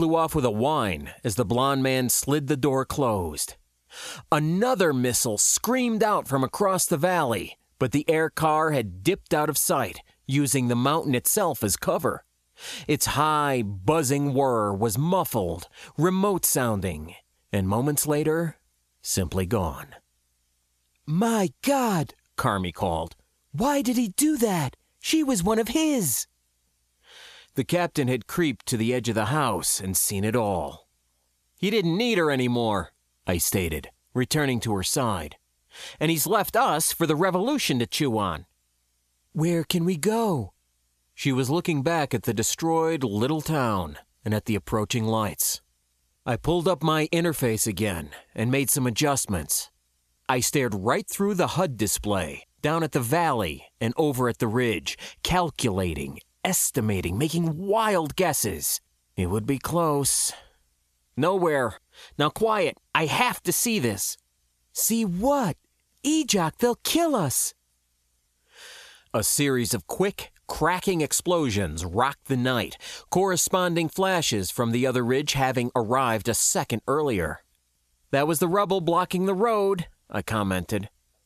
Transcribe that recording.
off with a whine as the blond man slid the door closed. Another missile screamed out from across the valley, but the air car had dipped out of sight, using the mountain itself as cover. Its high, buzzing whirr was muffled, remote sounding, and moments later, Simply gone. My God, Carmi called. Why did he do that? She was one of his. The captain had creeped to the edge of the house and seen it all. He didn't need her anymore, I stated, returning to her side. And he's left us for the revolution to chew on. Where can we go? She was looking back at the destroyed little town and at the approaching lights. I pulled up my interface again and made some adjustments. I stared right through the HUD display, down at the valley and over at the ridge, calculating, estimating, making wild guesses. It would be close. Nowhere. Now quiet. I have to see this. See what? Ejok, they'll kill us. A series of quick, Cracking explosions rocked the night, corresponding flashes from the other ridge having arrived a second earlier. That was the rubble blocking the road, I commented.